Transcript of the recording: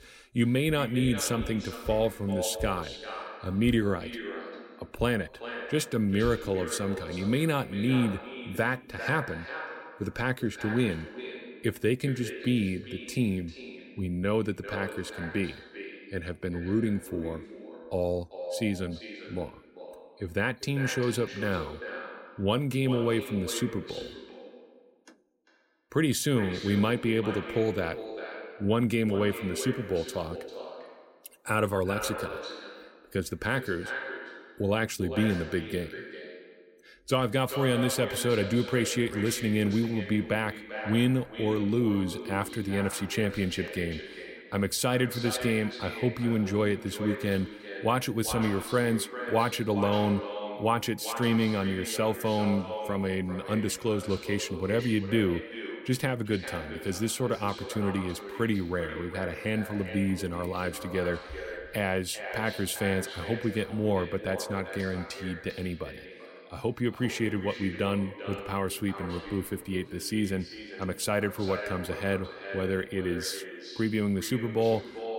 You may not need something to fall from the sky, a meteorite, a planet, just a miracle of some kind. You may not need that to happen for the Packers to win if they can just be the team we know that the Packers can be and have been rooting for all season long. If that team shows up now, one game away from the Super Bowl, pretty soon we might be able to pull that one game away from the Super Bowl talk out of our lexicon because the Packers will actually be in the big game. So I've got for you on this episode. I do appreciate you listening in. We will be back win or lose after the NFC Championship game. I'm excited for this game. I hope you enjoy it this weekend. Watch it with some of your friends, watch it alone. Watch it streaming on your cell phone from an undisclosed location. Whatever you do, just have a good time because this sort of opportunity is pretty rare. We've had a handful of these in our lives together as Packers fans. I hope we get more, but that's not guaranteed to anybody. I hope you appreciated what we've done with the power sweep and with Blue 58 this season. I'm excited for what comes ahead, whether it is previewing the Super Bowl